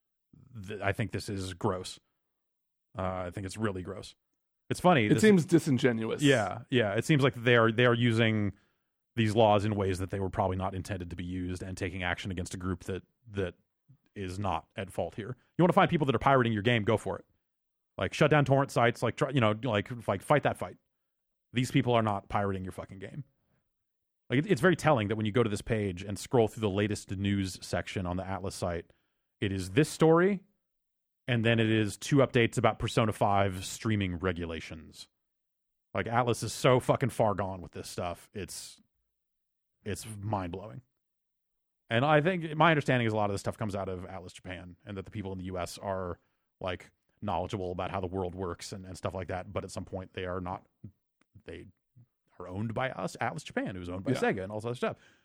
th- i think this is gross uh, i think it's really gross it's funny it seems is, disingenuous yeah yeah it seems like they are they are using these laws in ways that they were probably not intended to be used and taking action against a group that that is not at fault here you want to find people that are pirating your game go for it like shut down torrent sites like try, you know like, like fight that fight these people are not pirating your fucking game it's very telling that when you go to this page and scroll through the latest news section on the atlas site it is this story and then it is two updates about persona 5 streaming regulations like atlas is so fucking far gone with this stuff it's it's mind-blowing and i think my understanding is a lot of this stuff comes out of atlas japan and that the people in the us are like knowledgeable about how the world works and, and stuff like that but at some point they are not they owned by us, Atlas Japan it was owned by yeah. Sega and all that stuff.